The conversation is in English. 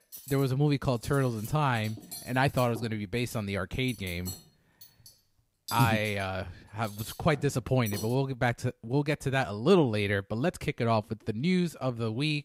there was a movie called Turtles in Time, and I thought it was going to be based on the arcade game. I uh, have was quite disappointed, but we'll get back to we'll get to that a little later. But let's kick it off with the news of the